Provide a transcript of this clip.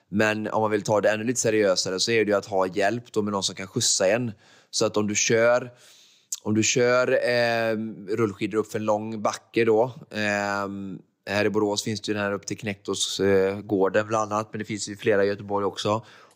Men om man vill ta det ännu lite seriösare så är det ju att ha hjälp då med någon som kan skjutsa en. Så att om du kör, om du kör uh, rullskidor upp för en lång backe då uh, här i Borås finns det ju den här upp till Knektos gården, bland annat, men det finns ju flera i Göteborg också.